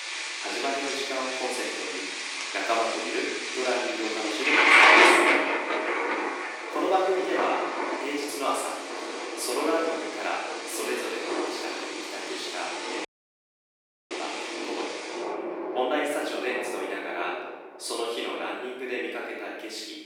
始まりの時間をコンセプトに仲間とゆるっとランニングを楽しむ活動です。この番組では平日の朝ソロランニングからそれぞれの自宅に帰宅したメンバーと共にオンラインスタジオで集いながらその日のランニングで見かけた景色